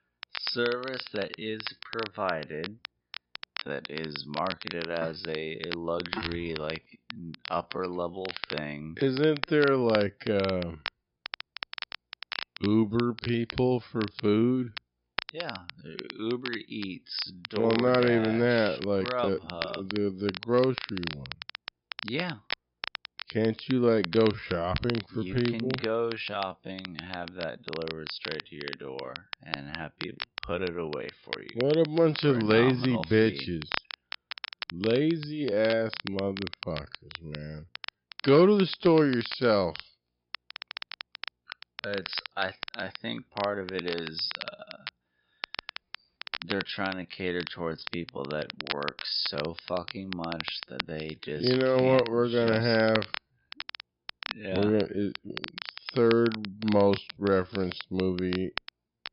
service that is provided that is marketed as a luxury like an upper level thing isn't there like uh, uber people for food yeah uber eats door well not Dash, even that like the, the, the grocery one yeah can't you like go shopping for you people You can go shopping have that delivered straight to your door and have people put it away for you what a bunch of a lazy bitches lazy ass motherfuckers man go to the store yourself it's i, I think part of it is uh they're trying to cater towards people that work so fucking much that they just. You know what? We're just... going to have. Yeah. Gonna, third most referenced movie.